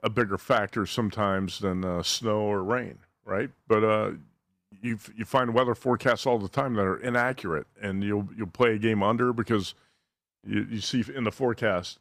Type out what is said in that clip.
a bigger factor sometimes than uh, snow or rain, right? But uh, you find weather forecasts all the time that are inaccurate. And you'll, you'll play a game under because you, you see in the forecast